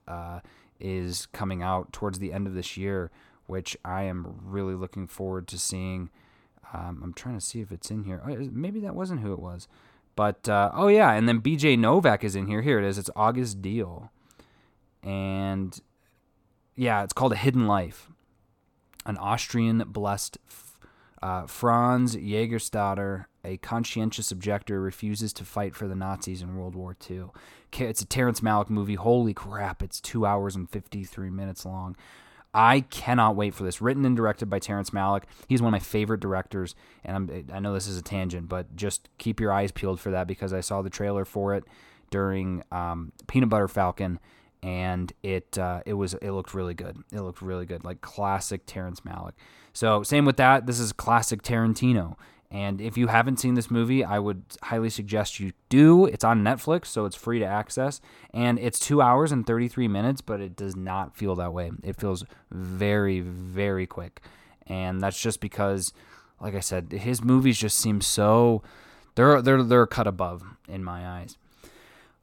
uh, is coming out towards the end of this year. Which I am really looking forward to seeing. Um, I'm trying to see if it's in here. Oh, maybe that wasn't who it was. But, uh, oh, yeah. And then BJ Novak is in here. Here it is. It's August Deal. And, yeah, it's called A Hidden Life. An Austrian blessed uh, Franz Jägerstadter, a conscientious objector, refuses to fight for the Nazis in World War II. It's a Terence Malik movie. Holy crap. It's two hours and 53 minutes long. I cannot wait for this. Written and directed by Terrence Malick. He is one of my favorite directors, and I'm, I know this is a tangent, but just keep your eyes peeled for that because I saw the trailer for it during um, Peanut Butter Falcon, and it uh, it was it looked really good. It looked really good, like classic Terrence Malick. So same with that. This is classic Tarantino and if you haven't seen this movie i would highly suggest you do it's on netflix so it's free to access and it's 2 hours and 33 minutes but it does not feel that way it feels very very quick and that's just because like i said his movies just seem so they're they're they're cut above in my eyes